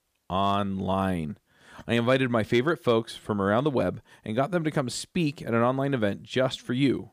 online. I invited my favorite folks from around the web and got them to come speak at an online event just for you.